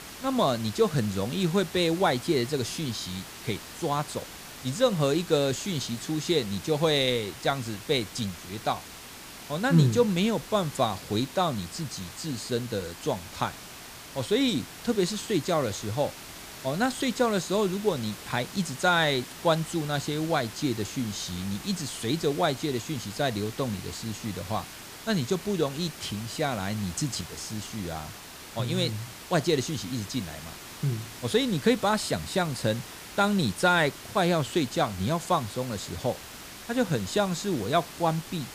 那么你就很容易会被外界的这个讯息给抓走。你任何一个讯息出现，你就会这样子被警觉到。哦，那你就没有办法回到你自己自身的状态。哦，所以特别是睡觉的时候，哦，那睡觉的时候，如果你还一直在关注那些外界的讯息，你一直随着外界的讯息在流动你的思绪的话，那你就不容易停下来你自己的思绪啊。哦，因为外界的讯息一直进来嘛。嗯，哦，所以你可以把它想象成，当你在快要睡觉、你要放松的时候，它就很像是我要关闭。